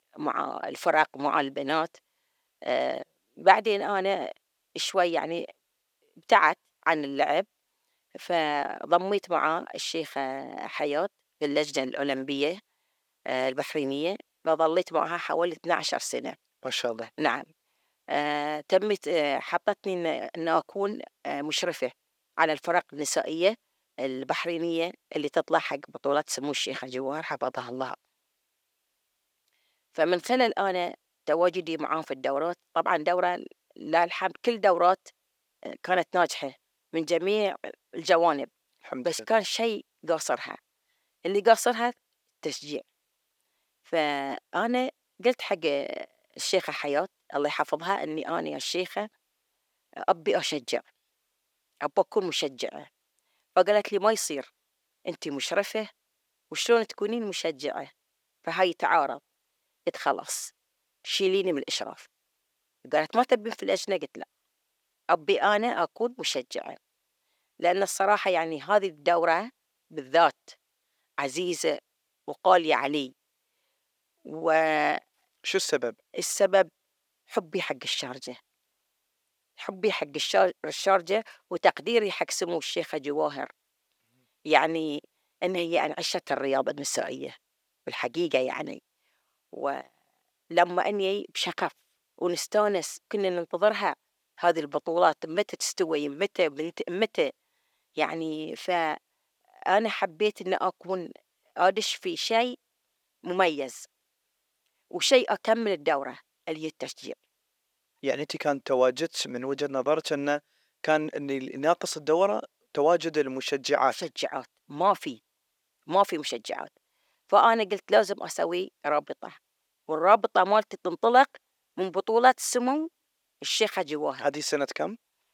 مع الفرق مع البنات بعدين أنا شوي يعني ابتعدت عن اللعب فضميت مع الشيخة حيات في اللجنة الأولمبية البحرينية فظليت معها حوالي 12 سنة ما شاء الله نعم آآ تمت آآ حطتني أن أكون مشرفة على الفرق النسائية البحرينيه اللي تطلع حق بطولات سمو الشيخ الجوار حفظها الله فمن خلال انا تواجدي معاهم في الدورات طبعا دوره لا الحمد كل دورات كانت ناجحه من جميع الجوانب الحمد بس تت. كان شيء قاصرها اللي قاصرها تشجيع فانا قلت حق الشيخه حياة الله يحفظها اني انا الشيخه ابي اشجع ابي اكون مشجعه فقالت لي ما يصير انت مشرفه وشلون تكونين مشجعه فهاي تعارض قلت شيليني من الاشراف قالت ما تبين في الاجنه قلت لا ابي انا اكون مشجعه لان الصراحه يعني هذه الدوره بالذات عزيزه وقالي علي وشو السبب السبب حبي حق الشارجه حبي حق الشارجة وتقديري حق سمو الشيخة جواهر يعني أن هي يعني عشت الرياضة النسائية بالحقيقة يعني ولما أني بشقف ونستانس كنا ننتظرها هذه البطولات متى تستوي متى متى يعني فأنا حبيت أن أكون أدش في شيء مميز وشيء أكمل الدورة اللي هي التشجيع يعني انت كان تواجدك من وجهه نظرك انه كان اني ناقص الدوره تواجد المشجعات. مشجعات ما في ما في مشجعات. فانا قلت لازم اسوي رابطه. والرابطه مالتي تنطلق من بطوله سمو الشيخه جواهر. هذه سنه كم؟